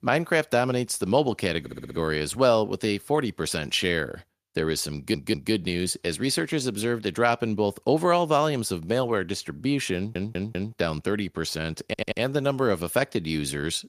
Minecraft dominates the mobile category as well with a 40% share. There is some good news as researchers observed a drop in both overall volumes of malware distribution down thirty percent and the number of affected users